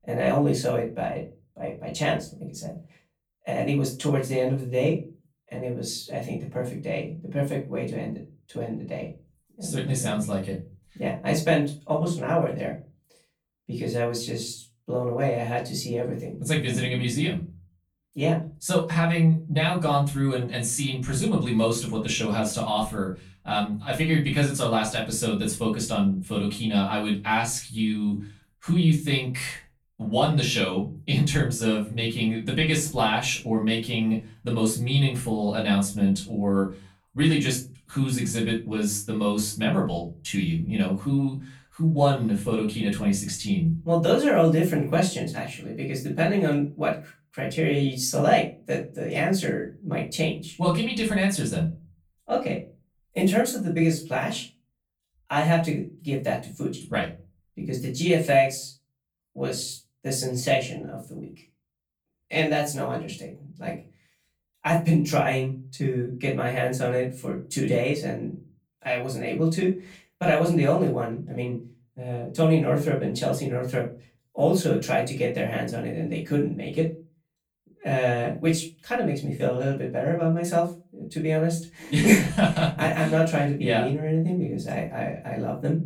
And I only saw it by by by chance, like I said. And it was towards the end of the day, and it was I think the perfect day. The perfect way to end it to end the day. End Certainly the day. sounds like it. Yeah. I spent almost an hour there because I was just blown away. I had to see everything. It's like visiting a museum. Yeah. So having now gone through and, and seen presumably most of what the show has to offer, um, I figured because it's our last episode that's focused on Photokina, I would ask you who you think won the show in terms of making the biggest splash or making the most meaningful announcement, or really just whose exhibit was the most memorable to you. You know, who who won Photokina twenty sixteen? Well, those are all different questions, actually, because depending on what Criteria you select that the answer might change. Well, give me different answers then. Okay. In terms of the biggest splash, I have to give that to Fuji. Right. Because the GFX was the sensation of the week. And that's no understatement. Like, I've been trying to get my hands on it for two days and I wasn't able to. But I wasn't the only one. I mean, uh, Tony Northrup and Chelsea Northrup also tried to get their hands on it and they couldn't make it. Uh, which kind of makes me feel a little bit better about myself, to be honest. I, I'm not trying to be yeah. mean or anything because I, I, I love them,